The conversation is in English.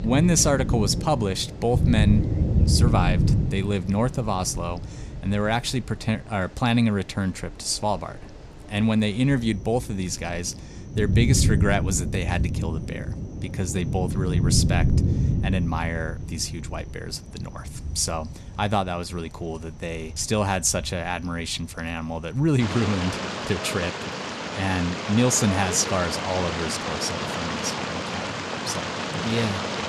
when this article was published, both men survived. They lived north of Oslo, and they were actually pretend, uh, planning a return trip to Svalbard. And when they interviewed both of these guys, their biggest regret was that they had to kill the bear. Because they both really respect and admire these huge white bears of the north, so I thought that was really cool that they still had such an admiration for an animal that really ruined their trip. And Nielsen has scars all over his torso from this whole encounter. So yeah, yeah